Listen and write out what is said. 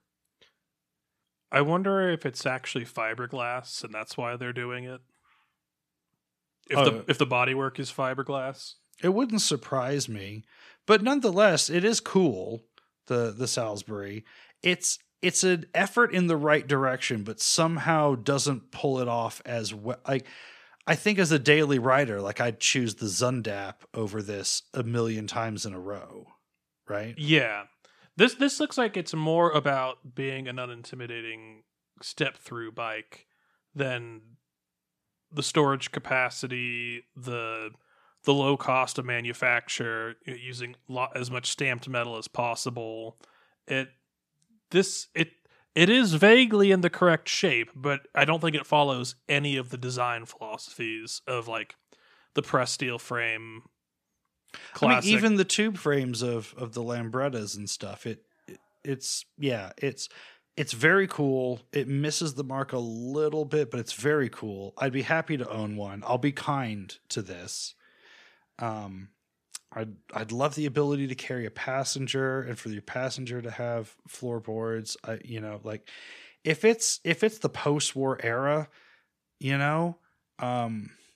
I wonder if it's actually fiberglass, and that's why they're doing it. If uh, the, the bodywork is fiberglass. It wouldn't surprise me, but nonetheless, it is cool, the the Salisbury. It's, it's an effort in the right direction, but somehow doesn't pull it off as well. I, I think as a daily writer, like I'd choose the Zundapp over this a million times in a row, right? Yeah. This, this looks like it's more about being an unintimidating step-through bike than the storage capacity, the the low cost of manufacture, using lo- as much stamped metal as possible. It this it, it is vaguely in the correct shape, but I don't think it follows any of the design philosophies of like the press steel frame. Classic. I mean, even the tube frames of of the Lambrettas and stuff. It, it it's yeah, it's it's very cool. It misses the mark a little bit, but it's very cool. I'd be happy to own one. I'll be kind to this. Um, I'd I'd love the ability to carry a passenger and for your passenger to have floorboards. I, you know like if it's if it's the post war era, you know. Um,